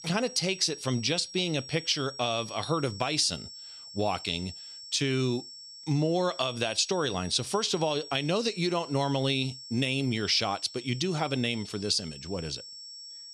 kind of takes it from just being a picture of a herd of bison walking to more of that storyline so first of all i know that you don't normally name your shots but you do have a name for this image what is it